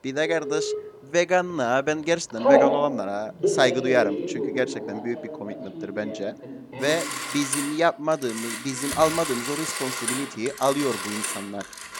Bir de kardeş veganlığa ben gerçekten vegan olanlara saygı duyarım. Çünkü gerçekten büyük bir komitmettir bence. Ve bizim yapmadığımız, bizim almadığımız o responsibility'yi alıyor bu insanlar.